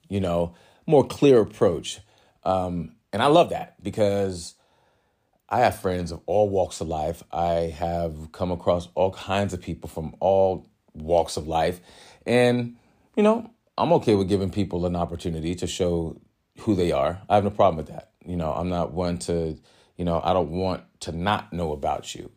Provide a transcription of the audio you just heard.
you know, more clear approach. Um, and I love that because I have friends of all walks of life. I have come across all kinds of people from all walks of life. And, you know, I'm okay with giving people an opportunity to show who they are. I have no problem with that. You know, I'm not one to, you know, I don't want to not know about you,